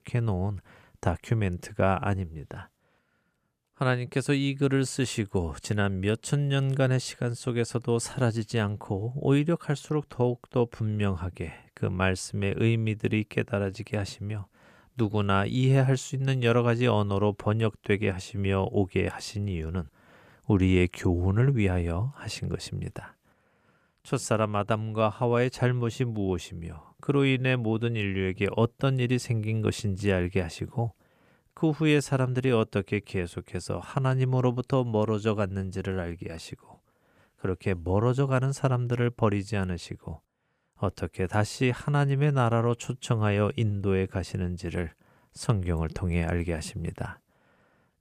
놓은 다큐멘트가 아닙니다. 하나님께서 이 글을 쓰시고 지난 몇천 년간의 시간 속에서도 사라지지 않고 오히려 갈수록 더욱 더 분명하게 그 말씀의 의미들이 깨달아지게 하시며 누구나 이해할 수 있는 여러 가지 언어로 번역되게 하시며 오게 하신 이유는 우리의 교훈을 위하여 하신 것입니다. 첫 사람 아담과 하와의 잘못이 무엇이며 그로 인해 모든 인류에게 어떤 일이 생긴 것인지 알게 하시고 그 후에 사람들이 어떻게 계속해서 하나님으로부터 멀어져 갔는지를 알게 하시고 그렇게 멀어져 가는 사람들을 버리지 않으시고 어떻게 다시 하나님의 나라로 초청하여 인도에 가시는지를 성경을 통해 알게 하십니다.